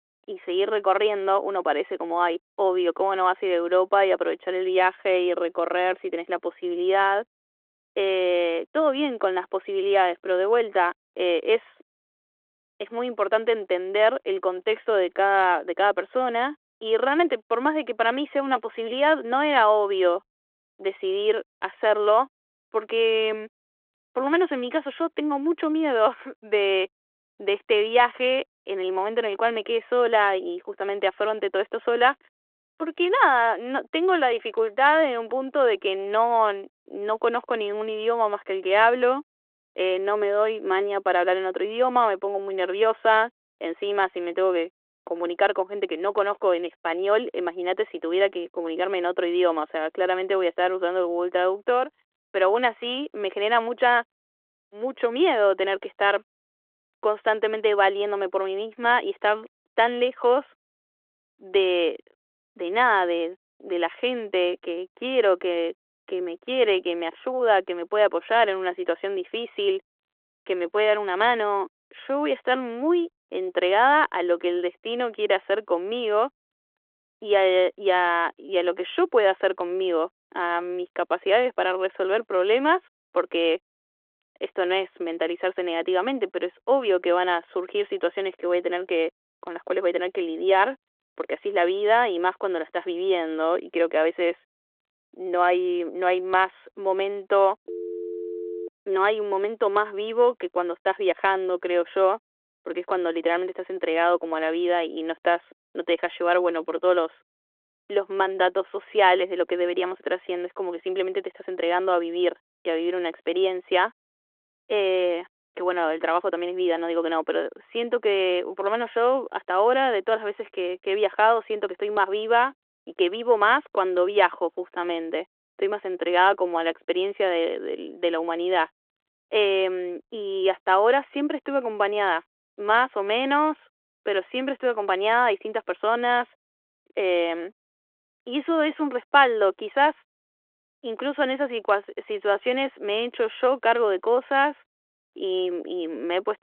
y seguir recorriendo, uno parece como, ay, obvio, ¿cómo no vas a ir a Europa y aprovechar el viaje y recorrer si tenés la posibilidad? Eh, todo bien con las posibilidades, pero de vuelta, eh, es, es muy importante entender el contexto de cada, de cada persona. Y realmente, por más de que para mí sea una posibilidad, no era obvio decidir hacerlo, porque, por lo menos en mi caso, yo tengo mucho miedo de, de este viaje en el momento en el cual me quede sola y justamente afronte todo esto sola, porque nada, no, tengo la dificultad en un punto de que no, no conozco ningún idioma más que el que hablo, eh, no me doy maña para hablar en otro idioma, me pongo muy nerviosa, encima si me tengo que comunicar con gente que no conozco en español, imagínate si tuviera que comunicarme en otro idioma. O sea, claramente voy a estar usando el Google Traductor, pero aún así me genera mucha, mucho miedo tener que estar constantemente valiéndome por mí misma y estar tan lejos de, de nada, de, de la gente que quiero, que, que me quiere, que me ayuda, que me puede apoyar en una situación difícil, que me puede dar una mano. Yo voy a estar muy Entregada a lo que el destino quiere hacer conmigo y a, y, a, y a lo que yo pueda hacer conmigo, a mis capacidades para resolver problemas, porque esto no es mentalizarse negativamente, pero es obvio que van a surgir situaciones que voy a tener que, con las cuales voy a tener que lidiar, porque así es la vida, y más cuando la estás viviendo, y creo que a veces no hay, no hay más momento, no hay un momento más vivo que cuando estás viajando, creo yo. Porque es cuando literalmente estás entregado como a la vida y no estás, no te dejas llevar, bueno, por todos los, los mandatos sociales de lo que deberíamos estar haciendo. Es como que simplemente te estás entregando a vivir y a vivir una experiencia. Eh, que bueno, el trabajo también es vida, no digo que no, pero siento que, por lo menos yo, hasta ahora, de todas las veces que, que he viajado, siento que estoy más viva y que vivo más cuando viajo, justamente. Estoy más entregada como a la experiencia de, de, de la humanidad. Eh, y hasta ahora siempre estuve acompañada. Más o menos, pero siempre estuve acompañada de distintas personas. Eh, y eso es un respaldo. Quizás, incluso en esas situaciones, me he hecho yo cargo de cosas y, y me he